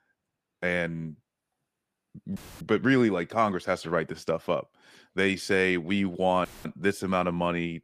and but really like congress has to write this stuff up they say we want this amount of money